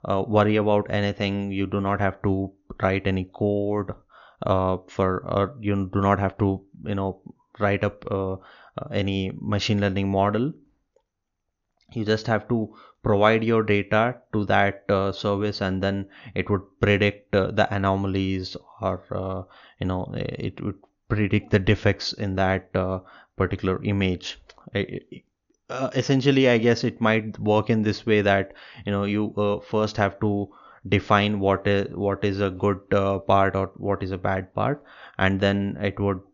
Uh, worry about anything, you do not have to write any code uh, for, or you do not have to, you know, write up uh, uh, any machine learning model. You just have to provide your data to that uh, service, and then it would predict uh, the anomalies or, uh, you know, it would predict the defects in that uh, particular image. It, uh, essentially i guess it might work in this way that you know you uh, first have to define what is what is a good uh, part or what is a bad part and then it would